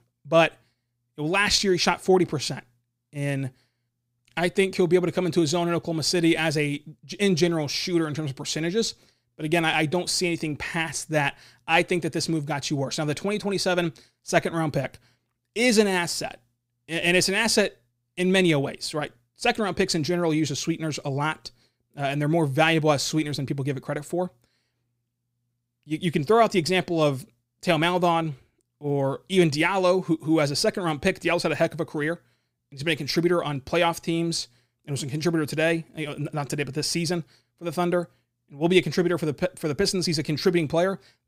but last year he shot 40% in i think he'll be able to come into his zone in oklahoma city as a in general shooter in terms of percentages but again I, I don't see anything past that i think that this move got you worse now the 2027 second round pick is an asset and it's an asset in many ways right second round picks in general use as sweeteners a lot uh, and they're more valuable as sweeteners than people give it credit for you, you can throw out the example of tail Maldon or even Diallo, who, who has a second round pick Diallo's had a heck of a career He's been a contributor on playoff teams and was a contributor today, not today, but this season for the Thunder. And will be a contributor for the, for the Pistons. He's a contributing player.